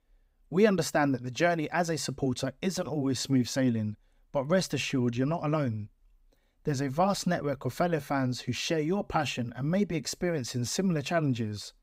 We understand that the journey as a supporter isn't always smooth sailing, but rest assured you're not alone. There's a vast network of fellow fans who share your passion and may be experiencing similar challenges.